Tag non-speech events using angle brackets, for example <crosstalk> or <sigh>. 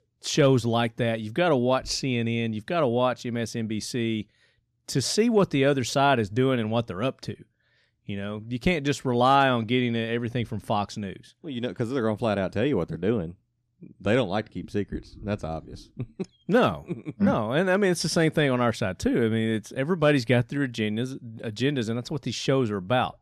shows like that. You've got to watch CNN. You've got to watch MSNBC to see what the other side is doing and what they're up to. You know, you can't just rely on getting everything from Fox News. Well, you know, because they're going to flat out tell you what they're doing. They don't like to keep secrets. That's obvious. <laughs> no, no, and I mean it's the same thing on our side too. I mean it's everybody's got their agendas, agendas and that's what these shows are about.